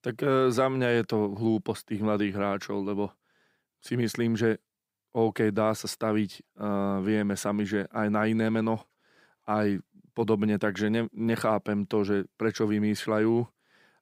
Tak e, za mňa je to hlúposť tých mladých hráčov, lebo si myslím, že OK dá sa staviť, uh, vieme sami, že aj na iné meno, aj podobne, takže ne, nechápem to, že prečo vymýšľajú